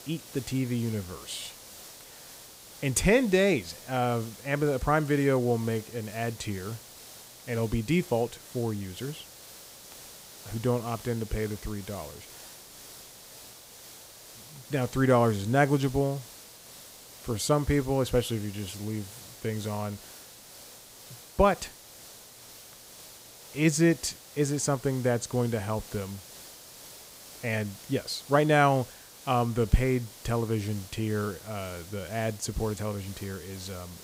eat the TV universe. In ten days, uh Prime Video will make an ad tier and it'll be default for users who don't opt in to pay the $3. Now, $3 is negligible for some people, especially if you just leave things on. But is it is it something that's going to help them? And yes, right now, um, the paid television tier, uh, the ad-supported television tier, is um,